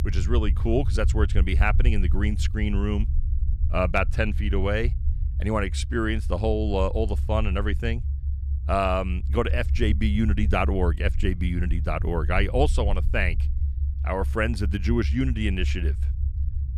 which is really cool because that's where it's going to be happening in the green screen room, uh, about ten feet away. And you want to experience the whole, uh, all the fun and everything? Um, go to fjbunity.org, fjbunity.org. I also want to thank our friends at the Jewish Unity Initiative,